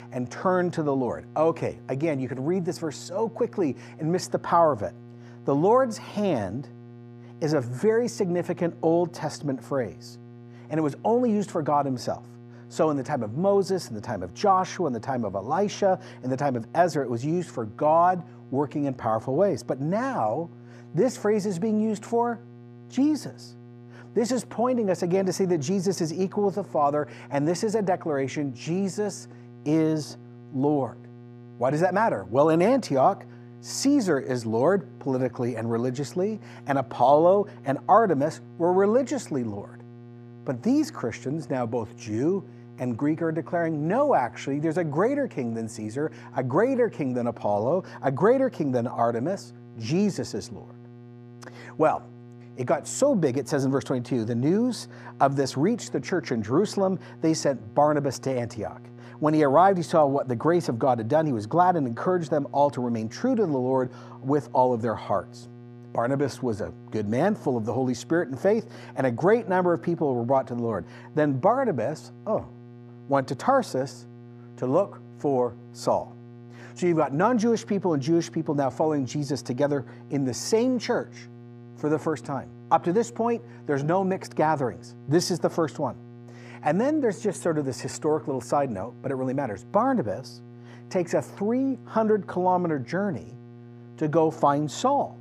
and turned to the Lord. Okay, again, you could read this verse so quickly and miss the power of it. The Lord's hand is a very significant Old Testament phrase, and it was only used for God himself. So in the time of Moses, in the time of Joshua, in the time of Elisha, in the time of Ezra, it was used for God working in powerful ways. But now, this phrase is being used for Jesus. This is pointing us again to say that Jesus is equal with the Father, and this is a declaration: Jesus is Lord. Why does that matter? Well, in Antioch, Caesar is Lord politically and religiously, and Apollo and Artemis were religiously Lord. But these Christians, now both Jew and Greek, are declaring: No, actually, there's a greater King than Caesar, a greater King than Apollo, a greater King than Artemis. Jesus is Lord. Well. It got so big, it says in verse 22, the news of this reached the church in Jerusalem. They sent Barnabas to Antioch. When he arrived, he saw what the grace of God had done. He was glad and encouraged them all to remain true to the Lord with all of their hearts. Barnabas was a good man, full of the Holy Spirit and faith, and a great number of people were brought to the Lord. Then Barnabas, oh, went to Tarsus to look for Saul. So you've got non Jewish people and Jewish people now following Jesus together in the same church. For the first time. Up to this point, there's no mixed gatherings. This is the first one. And then there's just sort of this historic little side note, but it really matters. Barnabas takes a 300-kilometer journey to go find Saul.